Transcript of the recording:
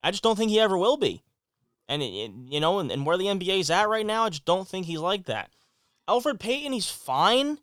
I just don't think he ever will be. And it, it, you know, and, and where the NBA's at right now, I just don't think he's like that. Alfred Payton, he's